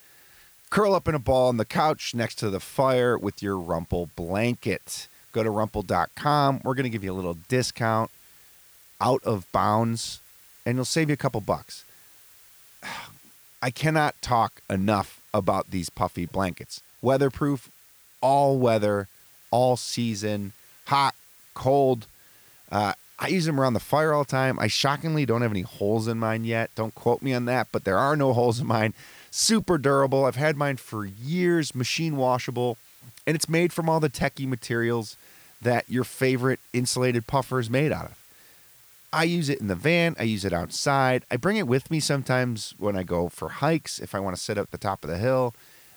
Curl up in a ball on the couch next to the fire with your rumple blanket. Go to rumple.com. We're gonna give you a little discount out of bounds, and you'll save you a couple bucks. I cannot talk enough about these puffy blankets. Weatherproof, all weather, all season, hot, cold, uh. I use them around the fire all the time. I shockingly don't have any holes in mine yet. Don't quote me on that, but there are no holes in mine. Super durable. I've had mine for years, machine washable, and it's made from all the techie materials that your favorite insulated puffer is made out of. I use it in the van, I use it outside. I bring it with me sometimes when I go for hikes if I want to sit at the top of the hill.